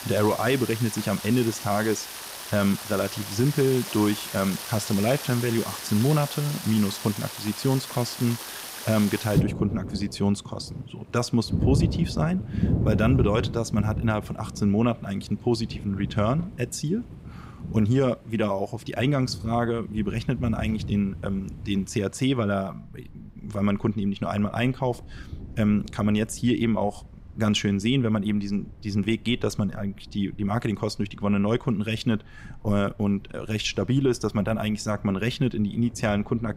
Und der ROI berechnet sich am Ende des Tages ähm, relativ simpel durch ähm, Customer Lifetime Value 18 Monate minus Kundenakquisitionskosten geteilt durch Kundenakquisitionskosten. So, das muss positiv sein, weil dann bedeutet das, man hat innerhalb von 18 Monaten eigentlich einen positiven Return erzielt. Und hier wieder auch auf die Eingangsfrage: Wie berechnet man eigentlich den ähm, den CAC, weil er, weil man Kunden eben nicht nur einmal einkauft? Ähm, kann man jetzt hier eben auch ganz schön sehen, wenn man eben diesen diesen Weg geht, dass man eigentlich die, die Marketingkosten durch die gewonnenen Neukunden rechnet äh, und äh, recht stabil ist, dass man dann eigentlich sagt, man rechnet in die initialen